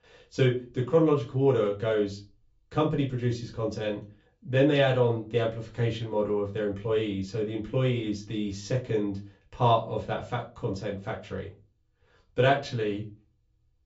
So the chronological order goes. Company produces content, then they add on the amplification model of their employees. So the employee is the second part of that fact content factory. But actually,